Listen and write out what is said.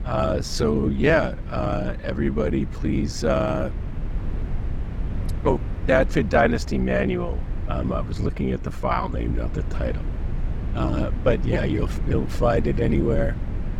Uh so yeah, uh everybody please uh oh Dad Fit Dynasty Manual. Um I was looking at the file name, not the title. Uh but yeah, okay. you'll you'll find it anywhere